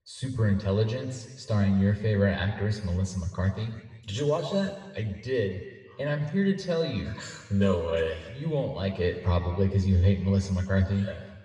Super Intelligence, starring your favorite actress, Melissa McCarthy. Did you watch that? I did. And I'm here to tell you. no way. You won't like it, probably, because you hate Melissa McCarthy. Yeah